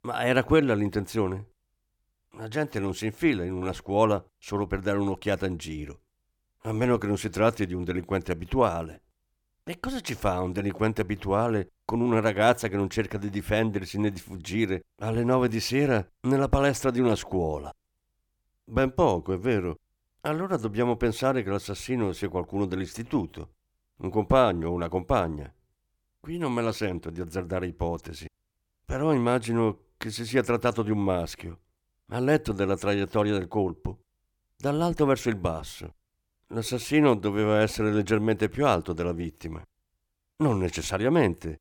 Ma era quella l'intenzione? La gente non si infila in una scuola solo per dare un'occhiata in giro, a meno che non si tratti di un delinquente abituale. E cosa ci fa un delinquente abituale? Una ragazza che non cerca di difendersi né di fuggire alle nove di sera nella palestra di una scuola. Ben poco, è vero. Allora dobbiamo pensare che l'assassino sia qualcuno dell'istituto, un compagno o una compagna. Qui non me la sento di azzardare ipotesi, però immagino che si sia trattato di un maschio, a letto della traiettoria del colpo, dall'alto verso il basso. L'assassino doveva essere leggermente più alto della vittima. Non necessariamente.